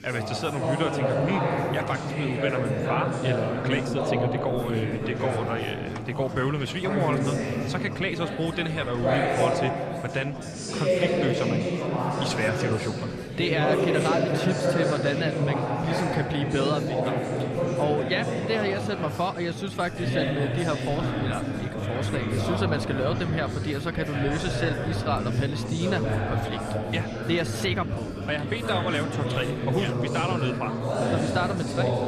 at hvis der sidder nogle lyttere og tænker, hmm, jeg er faktisk blevet uvenner med min far, eller Klaas sidder og tænker, det går, øh, det går, der, øh, det går bøvlet med svigermor eller sådan noget, så kan Klaas også bruge den her derude i forhold til, hvordan konfliktløser man i svære situationer. Det er generelle tips til, hvordan at man ligesom kan blive bedre venner. Og ja, det har jeg sat mig for, og jeg synes faktisk, at med de her forslag, eller ikke forslag, jeg synes, at man skal lave dem her, fordi så kan du løse selv Israel- og Palæstina-konflikten. Ja. Det er jeg sikker på. Og jeg har bedt dig om at lave en top 3, og husk, ja. vi starter jo fra. Så vi starter med 3?